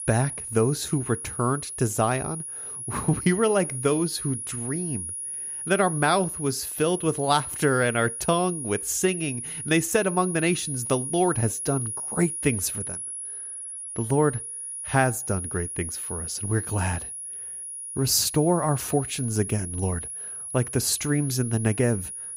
back those who returned to Zion, we were like those who dream. And then our mouth was filled with laughter and our tongue with singing. And they said among the nations, The Lord has done great things for them. The Lord has done great things for us, and we're glad. Restore our fortunes again, Lord, like the streams in the Negev.